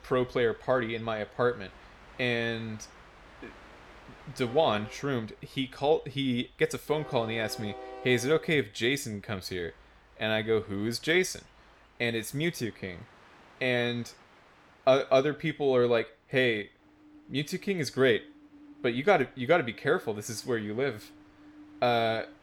pro player party in my apartment and dewan shroomed he called he gets a phone call and he asks me hey is it okay if jason comes here and I go, who is Jason? And it's Mewtwo King. And other people are like, hey, Mewtwo King is great, but you got you to gotta be careful. This is where you live. Uh,